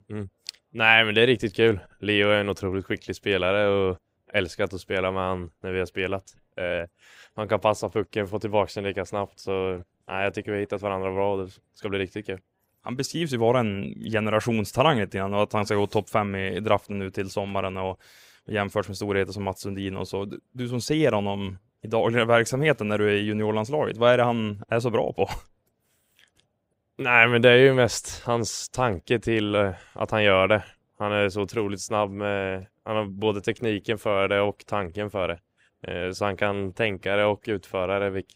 Nej, men det är riktigt kul. Leo är en otroligt skicklig spelare och älskar att spela med han när vi har spelat. Eh, man kan passa pucken, få tillbaka den lika snabbt. Så Nej, jag tycker vi har hittat varandra bra och det ska bli riktigt kul. Han beskrivs ju vara en generationstalang lite och att han ska gå topp fem i draften nu till sommaren och jämförs med storheter som Mats Sundin och så. Du som ser honom i dagliga verksamheten när du är i juniorlandslaget, vad är det han är så bra på? Nej, men det är ju mest hans tanke till att han gör det. Han är så otroligt snabb med, han har både tekniken för det och tanken för det, så han kan tänka det och utföra det